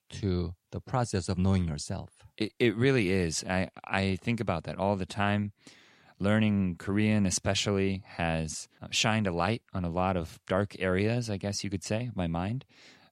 to the process of knowing yourself. It, it really is. I, I think about that all the time learning korean especially has shined a light on a lot of dark areas i guess you could say my mind